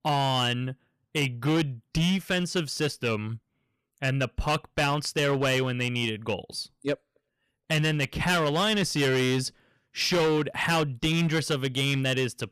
on a good defensive system, and the puck bounced their way when they needed goals. Yep. And then the Carolina series showed how dangerous of a game that is to